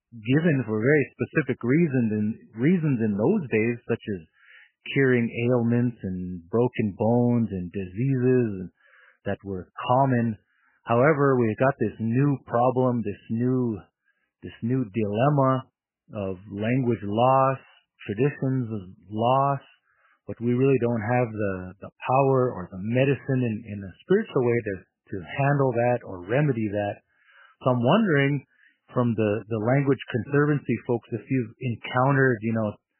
given for very specific reasons and reasons in those days, such as curing ailments and broken bones and diseases and, that were common. However, we got this new problem, this new this new dilemma of language loss, traditions of loss, but we really don't have the the power or the medicine in in a spiritual way to to handle that or remedy that. So I'm wondering from the, the language conservancy folks, if you've encountered, you know,